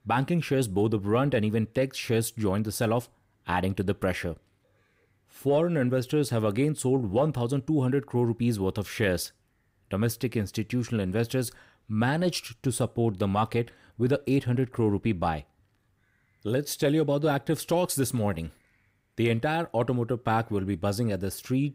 Banking shares, both the brunt and even tech shares joined the sell-off, adding to the pressure. Foreign investors have again sold 1,200 crore rupees worth of shares. Domestic institutional investors managed to support the market with a 800crore rupee buy. Let's tell you about the active stocks this morning. The entire automotive pack will be buzzing at the street